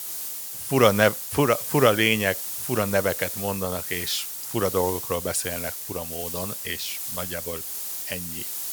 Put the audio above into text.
Fura, nev, fura, fura lények, fura neveket mondanak, és fura dolgokról beszélnek, fura módon, és nagyjából ennyi